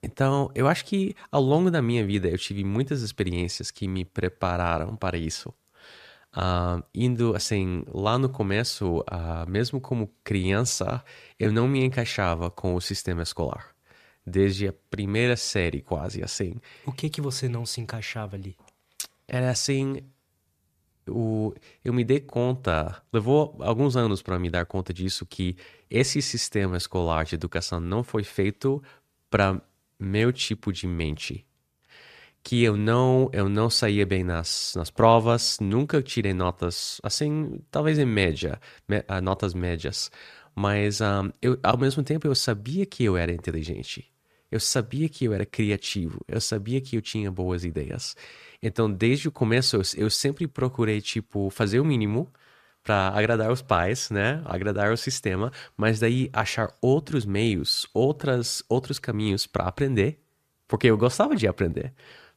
então eu acho que ao longo da minha vida eu tive muitas experiências que me prepararam para isso uh, indo assim lá no começo uh, mesmo como criança eu não me encaixava com o sistema escolar desde a primeira série quase assim o que que você não se encaixava ali era assim eu me dei conta. Levou alguns anos para me dar conta disso que esse sistema escolar de educação não foi feito para meu tipo de mente. Que eu não eu não saía bem nas nas provas. Nunca tirei notas assim, talvez em média, notas médias. Mas um, eu, ao mesmo tempo eu sabia que eu era inteligente. Eu sabia que eu era criativo. Eu sabia que eu tinha boas idéias então desde o começo eu sempre procurei tipo fazer o mínimo para agradar os pais né agradar o sistema mas daí achar outros meios outras outros caminhos para aprender porque eu gostava de aprender